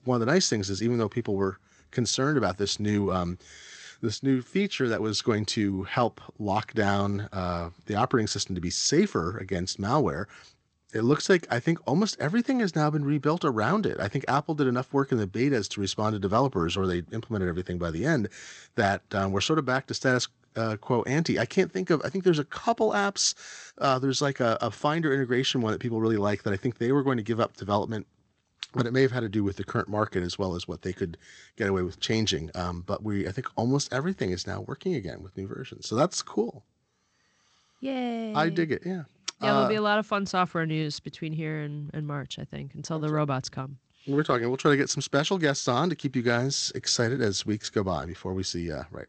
one of the nice things is even though people were concerned about this new um, this new feature that was going to help lock down uh, the operating system to be safer against malware it looks like I think almost everything has now been rebuilt around it. I think Apple did enough work in the betas to respond to developers, or they implemented everything by the end, that um, we're sort of back to status uh, quo ante. I can't think of. I think there's a couple apps. Uh, there's like a, a Finder integration one that people really like that I think they were going to give up development, but it may have had to do with the current market as well as what they could get away with changing. Um, but we, I think, almost everything is now working again with new versions. So that's cool. Yay! I dig it. Yeah. Yeah, there'll be a lot of fun software news between here and and March, I think, until the robots come. We're talking. We'll try to get some special guests on to keep you guys excited as weeks go by before we see uh,